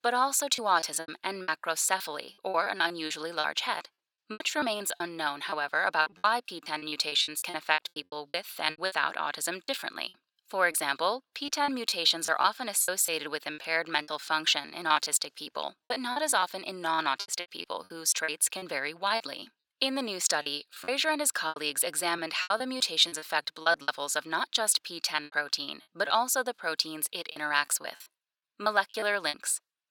but also to autism and macrocephaly, or an unusually large head. Much remains unknown, however, about why P10 mutations can affect people with and without autism differently. For example, P10 mutations are often associated with impaired mental function in autistic people, but not as often in non-autistic people whose traits can vary widely. In the new study, Fraser and his colleagues examined how the mutations affect blood levels of not just P10 protein, but also the proteins it interacts with, molecular links.